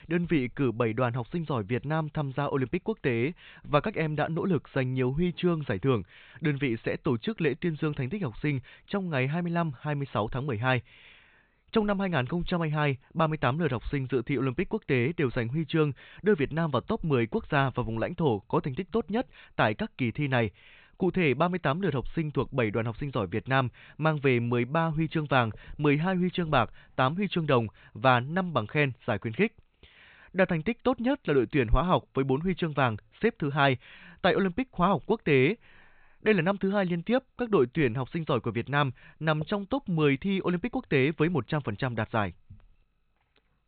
đơn vị cử 7 đoàn học sinh giỏi Việt Nam tham gia Olympic quốc tế và các em đã nỗ lực giành nhiều huy chương giải thưởng. Đơn vị sẽ tổ chức lễ tuyên dương thành tích học sinh trong ngày 25, 26 tháng 12. Trong năm 2022, 38 lời học sinh dự thi Olympic quốc tế đều giành huy chương, đưa Việt Nam vào top 10 quốc gia và vùng lãnh thổ có thành tích tốt nhất tại các kỳ thi này. Cụ thể, 38 lượt học sinh thuộc 7 đoàn học sinh giỏi Việt Nam mang về 13 huy chương vàng, 12 huy chương bạc, 8 huy chương đồng và 5 bằng khen giải khuyến khích. Đạt thành tích tốt nhất là đội tuyển hóa học với 4 huy chương vàng xếp thứ hai tại Olympic Hóa học Quốc tế. Đây là năm thứ hai liên tiếp các đội tuyển học sinh giỏi của Việt Nam nằm trong top 10 thi Olympic Quốc tế với 100% đạt giải.